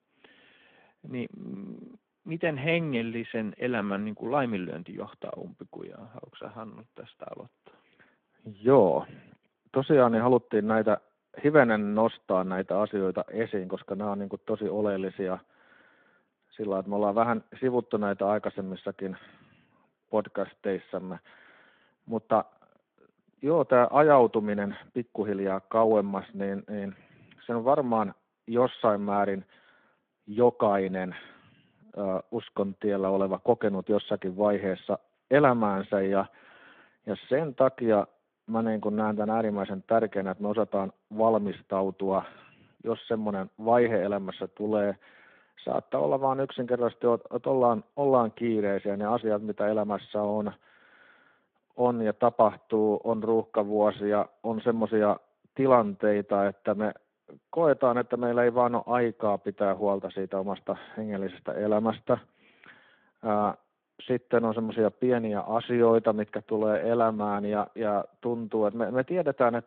niin miten hengellisen elämän niin kuin laiminlyönti johtaa umpikujaan? Haluatko sä tästä aloittaa? Joo. Tosiaan niin haluttiin näitä, hivenen nostaa näitä asioita esiin, koska nämä on niin kuin, tosi oleellisia. Sillä, että me ollaan vähän sivuttu näitä aikaisemmissakin podcasteissamme. Mutta joo, tämä ajautuminen pikkuhiljaa kauemmas, niin, niin se on varmaan jossain määrin jokainen ö, uskon tiellä oleva kokenut jossakin vaiheessa elämäänsä ja, ja sen takia mä niin näen tämän äärimmäisen tärkeänä, että me osataan valmistautua, jos semmoinen vaihe elämässä tulee. Saattaa olla vaan yksinkertaisesti, että ollaan, ollaan kiireisiä. Ne asiat, mitä elämässä on, on ja tapahtuu, on ruuhkavuosia, on semmoisia tilanteita, että me Koetaan, että meillä ei vaan ole aikaa pitää huolta siitä omasta hengellisestä elämästä. Sitten on semmoisia pieniä asioita, mitkä tulee elämään ja, ja tuntuu, että me, me tiedetään,